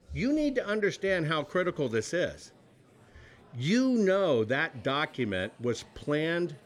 You need to understand how critical this is. You know that document was planned